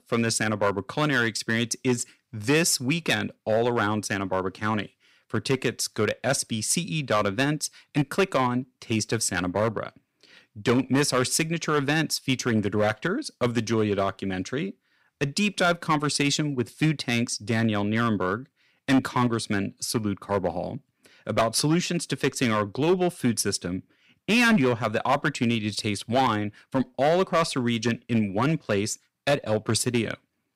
from the Santa Barbara Culinary Experience is this weekend all around Santa Barbara County. For tickets, go to sbce.events and click on Taste of Santa Barbara. Don't miss our signature events featuring the directors of the Julia documentary, a deep dive conversation with food tanks Danielle Nirenberg and Congressman Salud Carbajal about solutions to fixing our global food system, and you'll have the opportunity to taste wine from all across the region in one place at El Presidio.